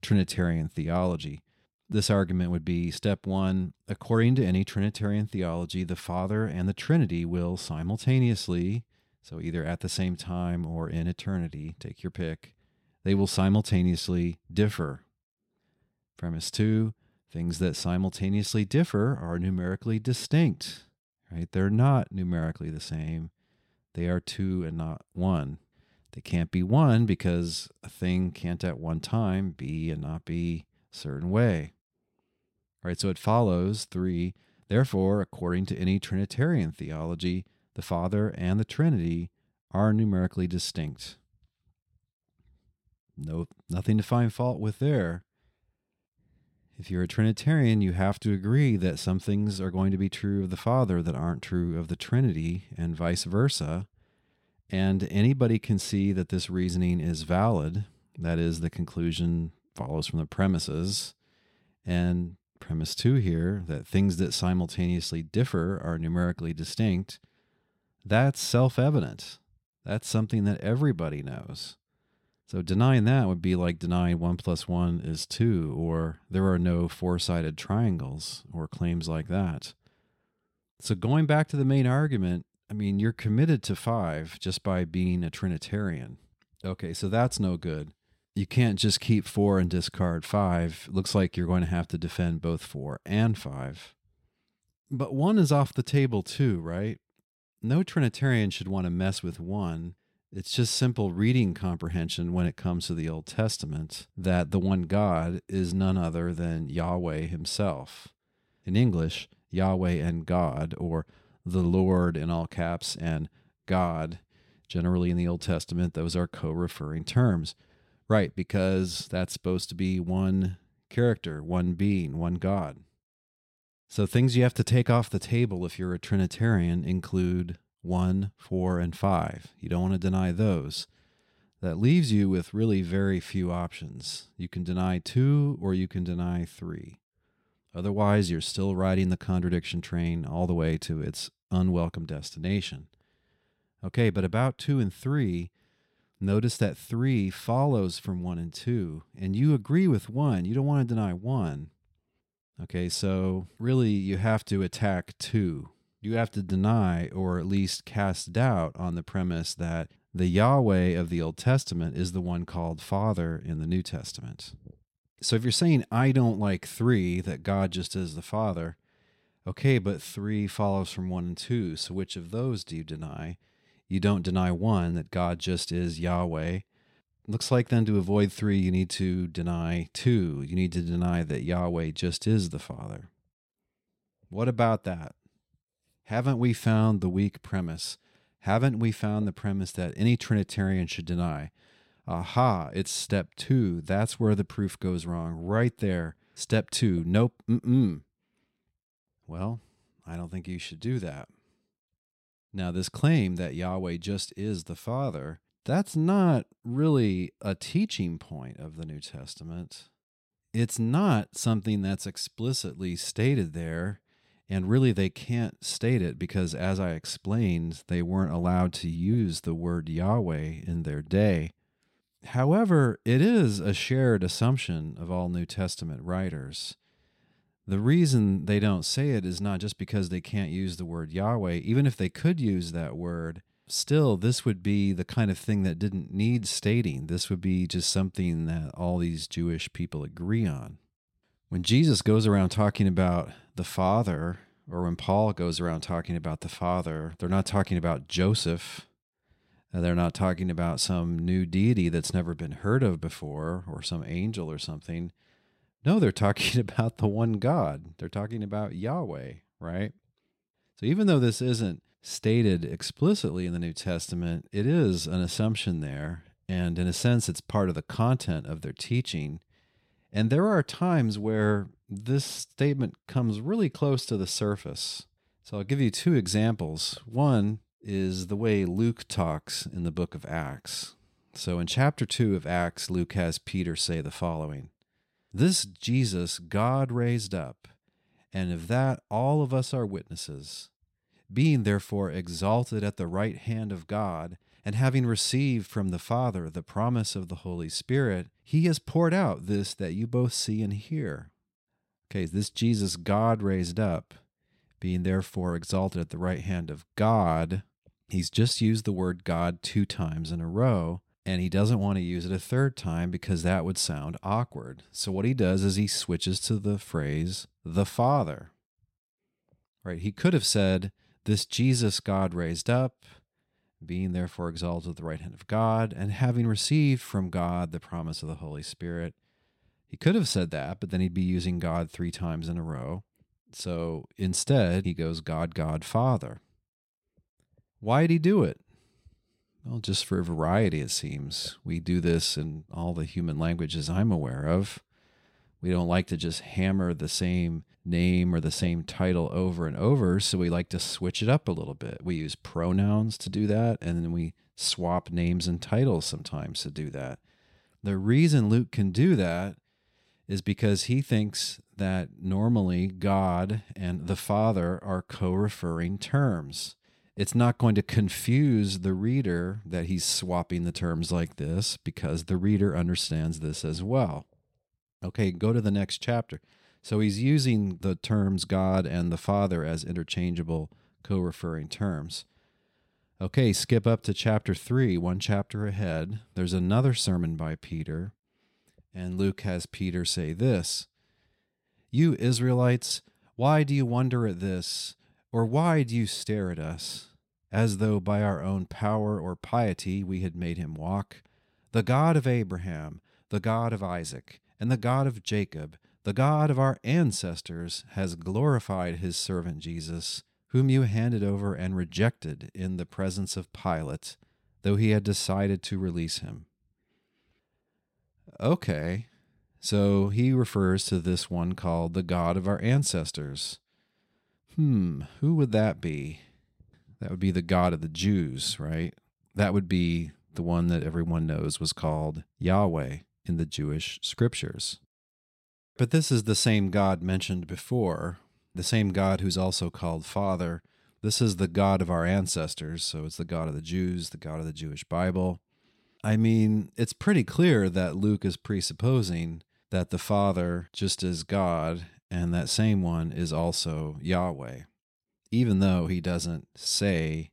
Trinitarian theology. This argument would be step one, according to any Trinitarian theology, the Father and the Trinity will simultaneously, so either at the same time or in eternity, take your pick, they will simultaneously differ. Premise two, things that simultaneously differ are numerically distinct, right? They're not numerically the same, they are two and not one they can't be one because a thing can't at one time be and not be a certain way all right so it follows three therefore according to any trinitarian theology the father and the trinity are numerically distinct. no nothing to find fault with there if you're a trinitarian you have to agree that some things are going to be true of the father that aren't true of the trinity and vice versa. And anybody can see that this reasoning is valid. That is, the conclusion follows from the premises. And premise two here, that things that simultaneously differ are numerically distinct. That's self evident. That's something that everybody knows. So, denying that would be like denying one plus one is two, or there are no four sided triangles, or claims like that. So, going back to the main argument, I mean, you're committed to five just by being a Trinitarian. Okay, so that's no good. You can't just keep four and discard five. It looks like you're going to have to defend both four and five. But one is off the table, too, right? No Trinitarian should want to mess with one. It's just simple reading comprehension when it comes to the Old Testament that the one God is none other than Yahweh himself. In English, Yahweh and God, or The Lord in all caps and God. Generally in the Old Testament, those are co referring terms, right? Because that's supposed to be one character, one being, one God. So things you have to take off the table if you're a Trinitarian include one, four, and five. You don't want to deny those. That leaves you with really very few options. You can deny two or you can deny three. Otherwise, you're still riding the contradiction train all the way to its Unwelcome destination. Okay, but about two and three, notice that three follows from one and two, and you agree with one. You don't want to deny one. Okay, so really you have to attack two. You have to deny or at least cast doubt on the premise that the Yahweh of the Old Testament is the one called Father in the New Testament. So if you're saying, I don't like three, that God just is the Father, Okay, but three follows from one and two, so which of those do you deny? You don't deny one, that God just is Yahweh. It looks like then to avoid three, you need to deny two. You need to deny that Yahweh just is the Father. What about that? Haven't we found the weak premise? Haven't we found the premise that any Trinitarian should deny? Aha, it's step two. That's where the proof goes wrong, right there. Step two. Nope, mm mm. Well, I don't think you should do that. Now, this claim that Yahweh just is the Father, that's not really a teaching point of the New Testament. It's not something that's explicitly stated there, and really they can't state it because, as I explained, they weren't allowed to use the word Yahweh in their day. However, it is a shared assumption of all New Testament writers. The reason they don't say it is not just because they can't use the word Yahweh, even if they could use that word, still this would be the kind of thing that didn't need stating. This would be just something that all these Jewish people agree on. When Jesus goes around talking about the Father, or when Paul goes around talking about the Father, they're not talking about Joseph, they're not talking about some new deity that's never been heard of before, or some angel or something. No, they're talking about the one God. They're talking about Yahweh, right? So, even though this isn't stated explicitly in the New Testament, it is an assumption there. And in a sense, it's part of the content of their teaching. And there are times where this statement comes really close to the surface. So, I'll give you two examples. One is the way Luke talks in the book of Acts. So, in chapter two of Acts, Luke has Peter say the following. This Jesus God raised up, and of that all of us are witnesses. Being therefore exalted at the right hand of God, and having received from the Father the promise of the Holy Spirit, he has poured out this that you both see and hear. Okay, this Jesus God raised up, being therefore exalted at the right hand of God, he's just used the word God two times in a row. And he doesn't want to use it a third time because that would sound awkward. So what he does is he switches to the phrase "the Father." Right? He could have said "this Jesus God raised up, being therefore exalted at the right hand of God, and having received from God the promise of the Holy Spirit." He could have said that, but then he'd be using God three times in a row. So instead, he goes God, God, Father. Why did he do it? Well, just for variety, it seems we do this in all the human languages I'm aware of. We don't like to just hammer the same name or the same title over and over. So we like to switch it up a little bit. We use pronouns to do that, and then we swap names and titles sometimes to do that. The reason Luke can do that is because he thinks that normally God and the Father are co referring terms. It's not going to confuse the reader that he's swapping the terms like this because the reader understands this as well. Okay, go to the next chapter. So he's using the terms God and the Father as interchangeable, co referring terms. Okay, skip up to chapter three, one chapter ahead. There's another sermon by Peter, and Luke has Peter say this You Israelites, why do you wonder at this? Or why do you stare at us, as though by our own power or piety we had made him walk? The God of Abraham, the God of Isaac, and the God of Jacob, the God of our ancestors, has glorified his servant Jesus, whom you handed over and rejected in the presence of Pilate, though he had decided to release him. Okay, so he refers to this one called the God of our ancestors. Hmm, who would that be? That would be the God of the Jews, right? That would be the one that everyone knows was called Yahweh in the Jewish scriptures. But this is the same God mentioned before, the same God who's also called Father. This is the God of our ancestors, so it's the God of the Jews, the God of the Jewish Bible. I mean, it's pretty clear that Luke is presupposing that the Father, just as God, and that same one is also Yahweh, even though he doesn't say